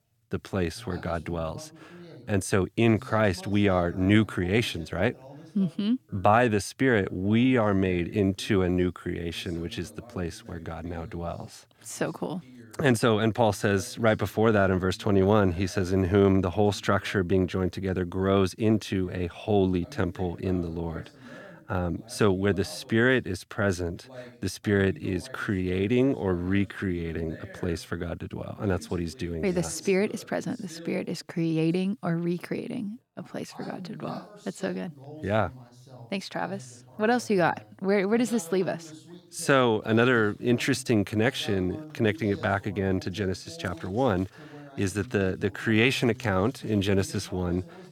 the place where God dwells. And so in Christ, we are new creations, right? Mm-hmm. By the Spirit, we are made into a new creation, which is the place where God now dwells. So cool. And so, and Paul says right before that in verse 21, he says, In whom the whole structure being joined together grows into a holy temple in the Lord. Um, so, where the Spirit is present, the Spirit is creating or recreating a place for God to dwell. And that's what he's doing. Wait, the us. Spirit is present. The Spirit is creating or recreating a place for God to dwell. That's so good yeah, thanks, Travis. What else you got? where Where does this leave us? So another interesting connection, connecting it back again to Genesis chapter one, is that the the creation account in Genesis one